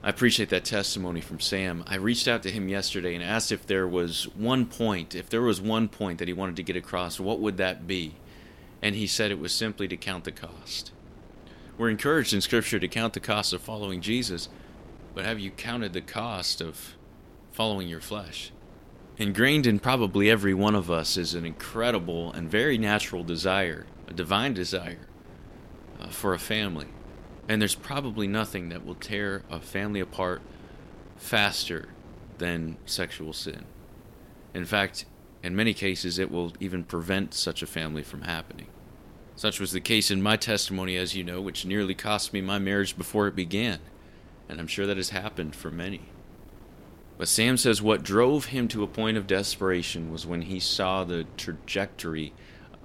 I appreciate that testimony from Sam. I reached out to him yesterday and asked if there was one point, if there was one point that he wanted to get across, what would that be? And he said it was simply to count the cost. We're encouraged in Scripture to count the cost of following Jesus, but have you counted the cost of following your flesh? Ingrained in probably every one of us is an incredible and very natural desire, a divine desire uh, for a family. And there's probably nothing that will tear a family apart faster than sexual sin. In fact, in many cases, it will even prevent such a family from happening. Such was the case in my testimony, as you know, which nearly cost me my marriage before it began. And I'm sure that has happened for many. But Sam says what drove him to a point of desperation was when he saw the trajectory